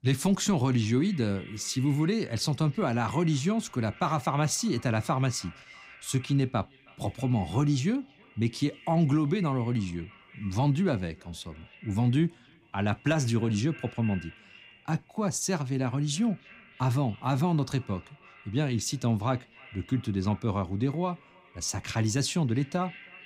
Les fonctions religioïdes, si vous voulez, elles sont un peu à la religion ce que la parapharmacie est à la pharmacie. Ce qui n'est pas proprement religieux, mais qui est englobé dans le religieux. Vendu avec, en somme. Ou vendu à la place du religieux proprement dit. À quoi servait la religion avant avant notre époque Eh bien, il cite en vrac le culte des empereurs ou des rois, la sacralisation de l'État,